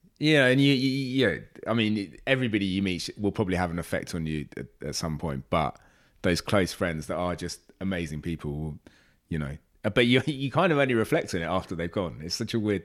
yeah. And you, yeah. You, you know, I mean, everybody you meet will probably have an effect on you at, at some point. But those close friends that are just amazing people, will, you know. But you, you kind of only reflect on it after they've gone. It's such a weird.